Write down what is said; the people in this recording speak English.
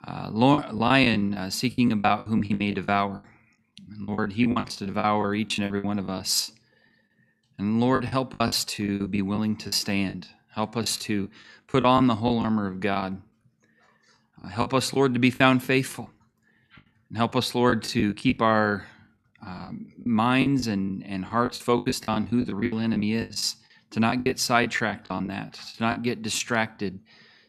uh, lion uh, seeking about whom he may devour. And Lord, he wants to devour each and every one of us and lord, help us to be willing to stand. help us to put on the whole armor of god. Uh, help us, lord, to be found faithful. and help us, lord, to keep our uh, minds and, and hearts focused on who the real enemy is, to not get sidetracked on that, to not get distracted